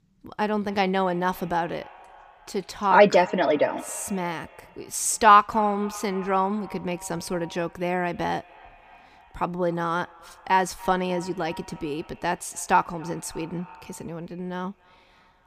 i don't think i know enough about it to talk. i definitely smack. don't smack stockholm syndrome we could make some sort of joke there i bet probably not as funny as you'd like it to be but that's stockholm's in sweden in case anyone didn't know